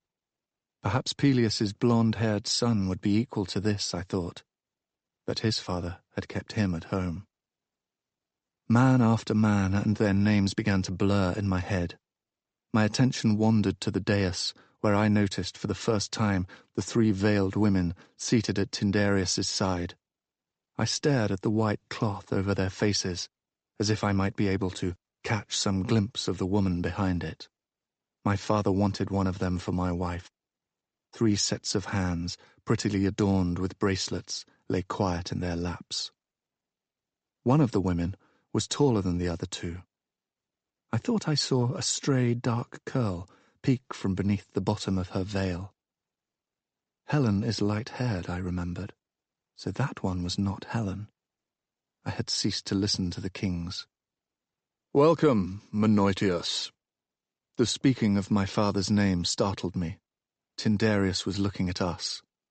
Perhaps Peleus's blond-haired son would be equal to this, I thought, but his father had kept him at home. Man after man, and their names began to blur in my head. My attention wandered to the dais, where I noticed for the first time the three veiled women seated at Tindarius's side. I stared at the white cloth over their faces, as if I might be able to catch some glimpse of the woman behind it. My father wanted one of them for my wife three sets of hands, prettily adorned with bracelets, lay quiet in their laps. one of the women was taller than the other two. i thought i saw a stray dark curl peek from beneath the bottom of her veil. helen is light haired, i remembered. so that one was not helen. i had ceased to listen to the kings. "welcome, menoetius!" the speaking of my father's name startled me. Tindarius was looking at us.